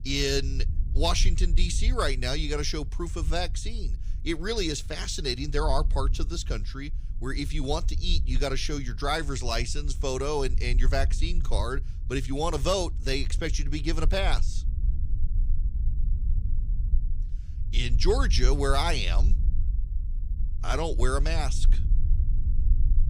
In Washington, D.C., right now, you got to show proof of vaccine. It really is fascinating. There are parts of this country where, if you want to eat, you got to show your driver's license, photo, and, and your vaccine card. But if you want to vote, they expect you to be given a pass. In Georgia, where I am, I don't wear a mask